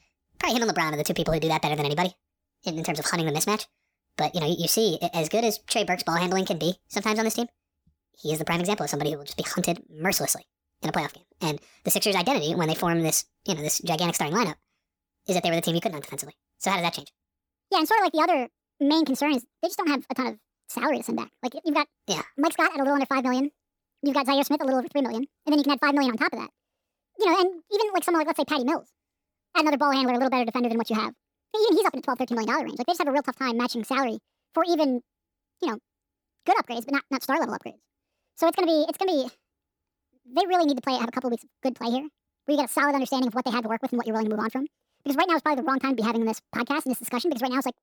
Probably him and LeBron are the two people who do that better than anybody in, in terms of hunting the mismatch. But, you know, you, you see it, as good as Trey Burke's ball handling can be sometimes on this team, he is the prime example of somebody who will just be hunted mercilessly in a playoff game. And the Sixers' identity when they form this, you know, this gigantic starting lineup is that they were the team you couldn't hunt defensively. So, how does that change? Yeah. And sort of like the other main concern is, they just don't have a ton of salary to send back. Like you've got yeah. Mike Scott at a little under 5 million. You've got Zaire Smith a little over 3 million. And then you can add 5 million on top of that. You know, and even like someone like, let's say, Patty Mills, add another ball handler, a little better defender than what you have. Even he's up in a $12, $13 million range. Like they just have a real tough time matching salary for even, you know, good upgrades, but not not star level upgrades. So it's gonna be it's gonna be they really need to play have a couple of weeks of good play here where you get a solid understanding of what they have to work with and what you're willing to move on from. Because right now is probably the wrong time to be having this podcast and this discussion because right now it's like